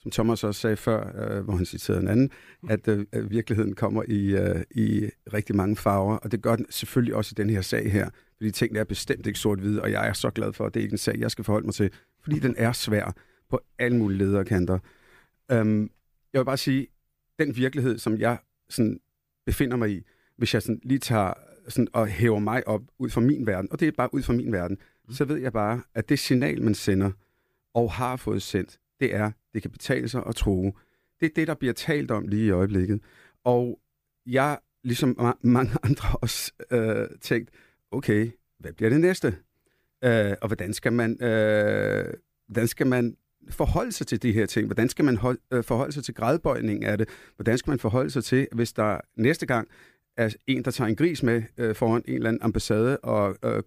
Thomas også sagde før, øh, hvor han citerede en anden, at øh, virkeligheden kommer i, øh, i rigtig mange farver, og det gør den selvfølgelig også i den her sag her, fordi tingene er bestemt ikke sort-hvide, og jeg er så glad for, at det ikke er ikke en sag, jeg skal forholde mig til, fordi den er svær på alle mulige lederekanter. Øhm, jeg vil bare sige, den virkelighed, som jeg sådan, befinder mig i, hvis jeg sådan, lige tager sådan, og hæver mig op ud fra min verden, og det er bare ud fra min verden, så ved jeg bare, at det signal, man sender, og har fået sendt, det er, at det kan betale sig at tro. Det er det, der bliver talt om lige i øjeblikket. Og jeg, ligesom mange andre, også øh, tænkte, okay, hvad bliver det næste? Øh, og hvordan skal man øh, hvordan skal man forholde sig til de her ting? Hvordan skal man holde, øh, forholde sig til gradbøjningen af det? Hvordan skal man forholde sig til, hvis der næste gang er en, der tager en gris med øh, foran en eller anden ambassade og